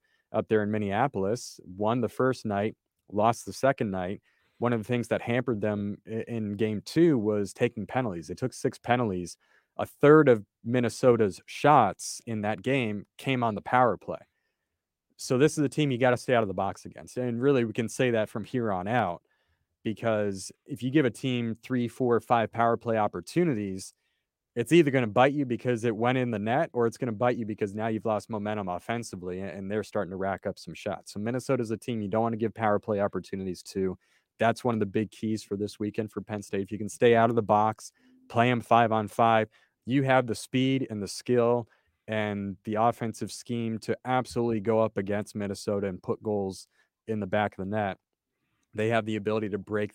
up there in Minneapolis, won the first night, lost the second night one of the things that hampered them in game two was taking penalties. They took six penalties. a third of minnesota's shots in that game came on the power play. so this is a team you got to stay out of the box against. and really we can say that from here on out because if you give a team three, four, five power play opportunities, it's either going to bite you because it went in the net or it's going to bite you because now you've lost momentum offensively and they're starting to rack up some shots. so minnesota's a team you don't want to give power play opportunities to. That's one of the big keys for this weekend for Penn State. If you can stay out of the box, play them five on five, you have the speed and the skill and the offensive scheme to absolutely go up against Minnesota and put goals in the back of the net. They have the ability to break